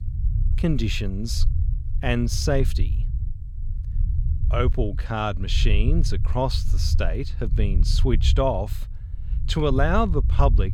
conditions and safety. Opal card machines across the state have been switched off to allow the